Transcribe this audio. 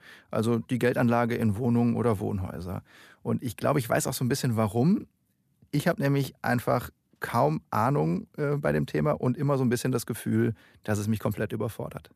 also die Geldanlage in Wohnungen oder Wohnhäuser. Und ich glaube, ich weiß auch so ein bisschen warum. Ich habe nämlich einfach kaum Ahnung bei dem Thema und immer so ein bisschen das Gefühl, dass es mich komplett überfordert.